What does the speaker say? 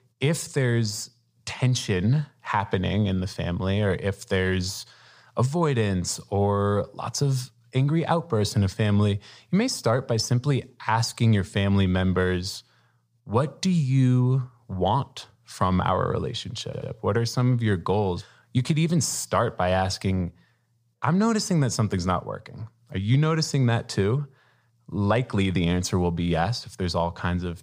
if there's Tension happening in the family, or if there's avoidance or lots of angry outbursts in a family, you may start by simply asking your family members, What do you want from our relationship? What are some of your goals? You could even start by asking, I'm noticing that something's not working. Are you noticing that too? Likely the answer will be yes if there's all kinds of